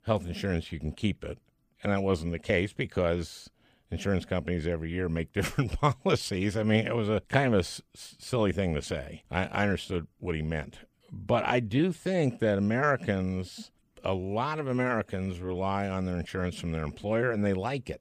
health insurance, you can keep it. And that wasn't the case because insurance companies every year make different policies. I mean, it was a kind of a s- silly thing to say. I-, I understood what he meant. But I do think that Americans, a lot of Americans, rely on their insurance from their employer and they like